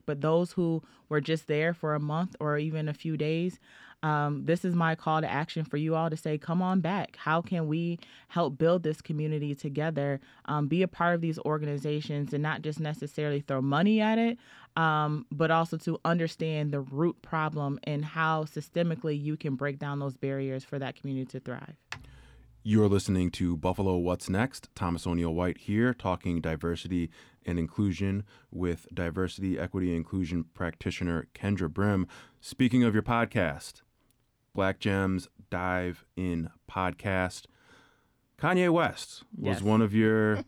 But those who were just there for a month or even a few days, um, this is my call to action for you all to say, come on back. How can we help build this community together? Um, be a part of these organizations and not just necessarily throw money at it. Um, but also to understand the root problem and how systemically you can break down those barriers for that community to thrive. You're listening to Buffalo What's Next. Thomas O'Neill White here talking diversity and inclusion with diversity, equity, inclusion practitioner Kendra Brim. Speaking of your podcast, Black Gems Dive In Podcast, Kanye West was yes. one of your